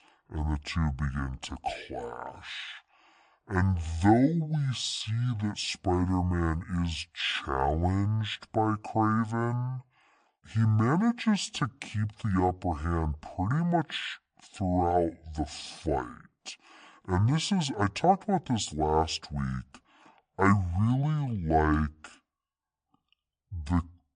and the two begin to clash and though we see that spider-man is challenged by kraven he manages to keep the upper hand pretty much throughout the fight and this is i talked about this last week i really like the